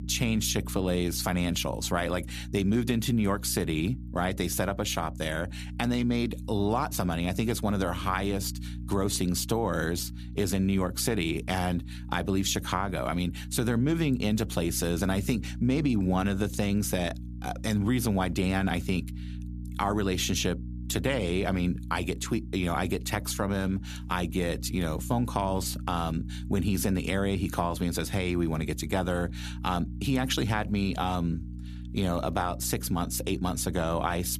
changed. Chick Fil A's financials, right? Like they moved into New York City, right? They set up a shop there, and they made lots of money. I think it's one of their highest grossing stores, is in New York City, and I believe Chicago. I mean, so they're moving into places, and I think maybe one of the things that, uh, and reason why Dan, I think our relationship. Today, I mean, I get tweet, you know, I get texts from him. I get, you know, phone calls um, when he's in the area. He calls me and says, "Hey, we want to get together." Um, he actually had me. Um you know, about six months, eight months ago, I